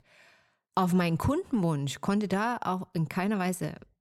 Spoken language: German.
Auf meinen Kundenwunsch konnte da auch in keiner Weise